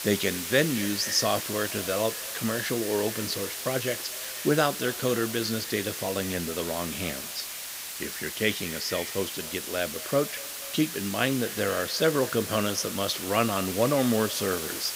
They can then use the software to develop commercial or open source projects without their code or business data falling into the wrong hands. If you're taking a self-hosted GitLab approach, keep in mind that there are several components that must run on one or more servers.